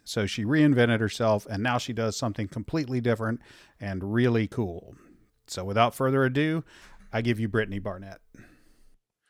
so she reinvented herself, and now she does something completely different and really cool. So, without further ado, I give you Brittany Barnett.